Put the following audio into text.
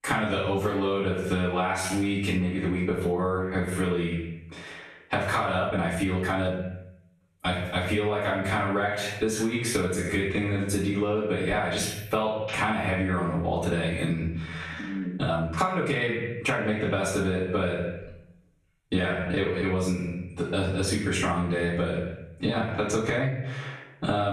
kind of the overload of the last week and maybe the week before have really have caught up and i feel kind of I, I feel like i'm kind of wrecked this week so it's a good thing that it's a deload but yeah i just felt kind of heavier on the wall today and mm. um, climbed okay tried to make the best of it but yeah it, it wasn't a, a super strong day but yeah that's okay